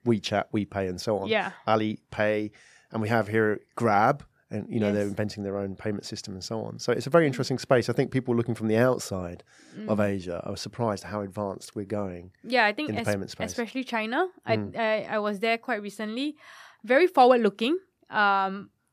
We WeChat, WePay and so on. Yeah. Ali Pay. And we have here Grab and you know, yes. they're inventing their own payment system and so on. So it's a very interesting space. I think people looking from the outside mm. of Asia are surprised at how advanced we're going. Yeah, I think in es- the payment space. especially China. Mm. I, I, I was there quite recently. Very forward looking. Um,